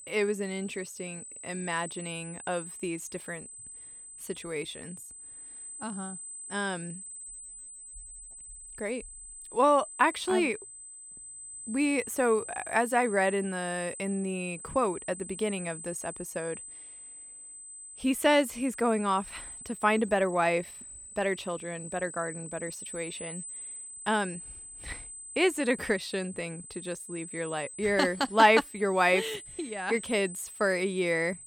it was an interesting imagining of these different situations. Uh-huh. Um, great. Well, actually, I've- we so as I read in the in the quote at the beginning of this episode he says he's going off to find a better wife, better children, better garden, better situation. Um is it a Christian thing to just leave your life your life, your wife, yeah. your kids for a year